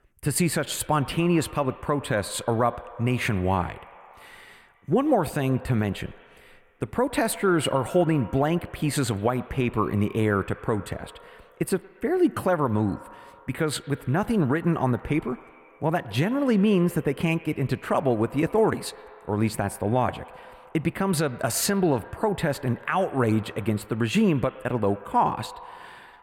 to see such spontaneous public protests erupt nationwide one more thing to mention the protesters are holding blank pieces of white paper in the air to protest. It's a fairly clever move, because with nothing written on the paper, well, that generally means that they can't get into trouble with the authorities, or at least that's the logic. It becomes a, a symbol of protest and outrage against the regime, but at a low cost.